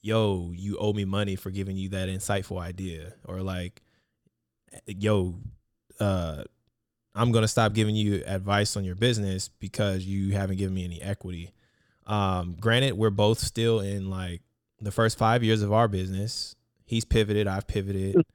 Yo, you owe me money for giving you that insightful idea. Or like, yo, uh I'm gonna stop giving you advice on your business because you haven't given me any equity. Um, granted, we're both still in like the first five years of our business. He's pivoted, I've pivoted.